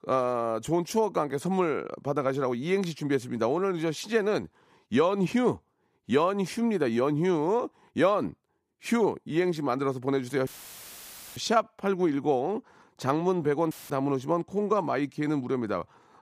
어, 좋은 추억과 함께 선물 받아가시라고 2행시 준비했습니다. 오늘 이 시제는 연휴. 연휴입니다. 연휴. 연. 휴 이행시 만들어서 보내주세요 샵8910 장문 100원 담으시면 콩과 마이키는 무료입니다 아